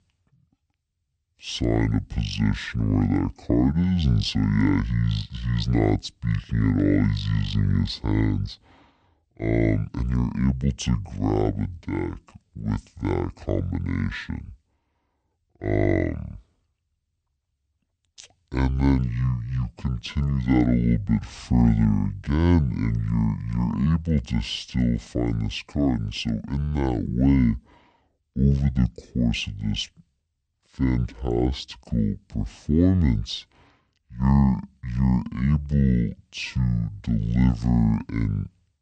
sign a position where that card is and so yeah he's, he's not speaking at all he's using his hands um, and you're able to grab a deck with that combination um, and then you, you continue that a little bit further again and you're, you're able to still find this card and so in that way over the course of this fantastical performance you're, you're able to deliver an